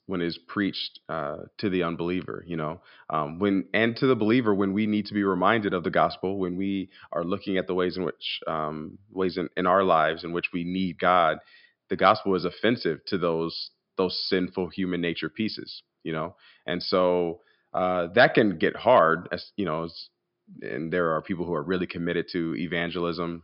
when it is preached uh, to the unbeliever, you know. Um, when and to the believer, when we need to be reminded of the gospel, when we are looking at the ways in which um, ways in, in our lives in which we need God, the gospel is offensive to those those sinful human nature pieces, you know. And so uh, that can get hard, as, you know. As, and there are people who are really committed to evangelism, um,